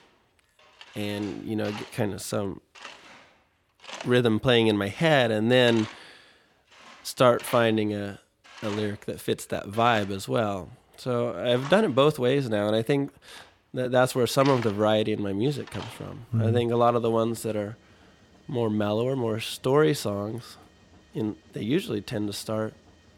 and you know get kind of some rhythm playing in my head and then Start finding a, a lyric that fits that vibe as well. So I've done it both ways now, and I think that that's where some of the variety in my music comes from. Mm-hmm. I think a lot of the ones that are more mellow or more story songs, in they usually tend to start